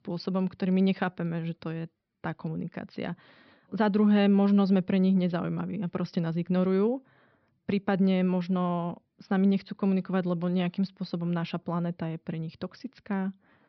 ktorým my nechápeme, že to je tá komunikácia. Za druhé, možno sme pre nich nezaujímaví a proste nás ignorujú, prípadne možno s nami nechcú komunikovať, lebo nejakým spôsobom naša planéta je pre nich toxická